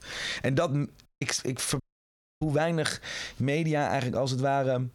En dat, ik, ik verbaas hoe weinig media eigenlijk als het ware.